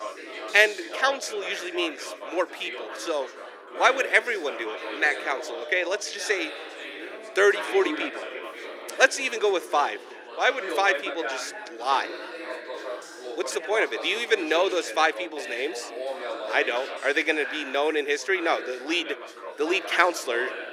And council usually means more people. So why would everyone do it in that council? Okay, let's just say 30, 40 people. Let's even go with five. Why would five people just lie? What's the point of it? Do you even know those five people's names? I don't. Are they gonna be known in history? No, the lead the lead counselor,